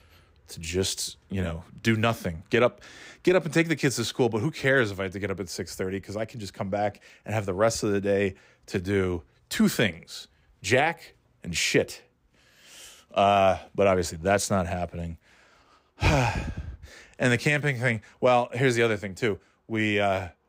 to just you know do nothing get up get up and take the kids to school but who cares if i have to get up at 6:30 cuz i can just come back and have the rest of the day to do two things jack and shit uh, but obviously that's not happening, and the camping thing. Well, here's the other thing, too.